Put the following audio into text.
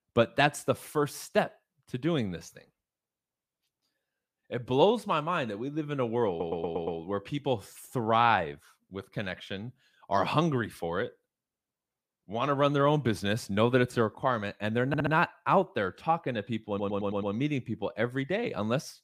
but that's the first step to doing this thing it blows my mind that we live in a world where people thrive with connection are hungry for it Want to run their own business, know that it's a requirement, and they're not out there talking to people and meeting people every day unless